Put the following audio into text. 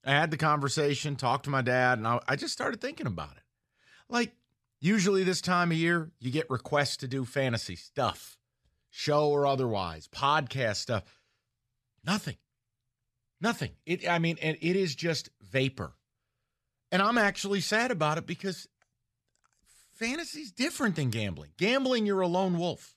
i had the conversation talked to my dad and I, I just started thinking about it like usually this time of year you get requests to do fantasy stuff show or otherwise podcast stuff nothing nothing it i mean it is just vapor and i'm actually sad about it because fantasy's different than gambling gambling you're a lone wolf